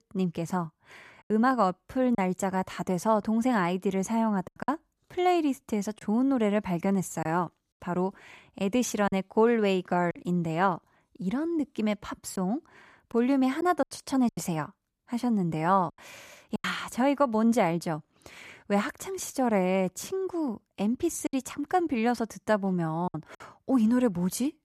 음악 어플 날짜가 다 돼서 동생 아이디를 사용하다가 플레이리스트에서 좋은 노래를 발견했어요. 바로 에드시런의 골웨이걸인데요. 이런 느낌의 팝송. 볼륨에 하나 더 추천해주세요. 하셨는데요. 야, 저 이거 뭔지 알죠? 왜 학창시절에 친구 mp3 잠깐 빌려서 듣다 보면, 어, 이 노래 뭐지?